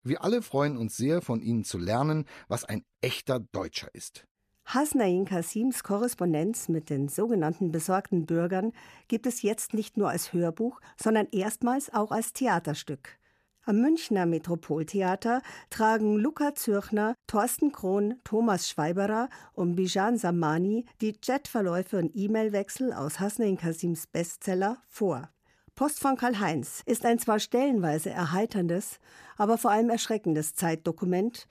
Wir alle freuen uns sehr, von Ihnen zu lernen, was ein echter Deutscher ist. Hasnain Kasims Korrespondenz mit den sogenannten besorgten Bürgern gibt es jetzt nicht nur als Hörbuch, sondern erstmals auch als Theaterstück. Am Münchner Metropoltheater tragen Luca Zürchner, Thorsten Kron, Thomas Schweiberer und Bijan Samani die Jet-Verläufe und E-Mail-Wechsel aus in Kasims Bestseller vor. Post von Karl Heinz ist ein zwar stellenweise erheiterndes, aber vor allem erschreckendes Zeitdokument,